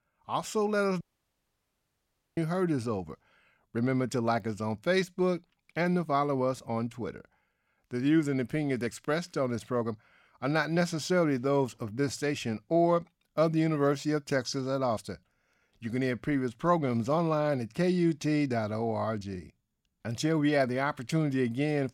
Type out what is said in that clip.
Also, let us you heard us over. Remember to like us on Facebook and to follow us on Twitter. The views and opinions expressed on this program are not necessarily those of this station or of the University of Texas at Austin. You can hear previous programs online at kut.org. Until we have the opportunity again